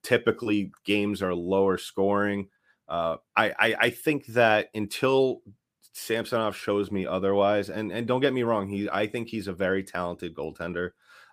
Typically, games are lower scoring. Uh, I, I I think that until Samsonov shows me otherwise, and and don't get me wrong, he I think he's a very talented goaltender.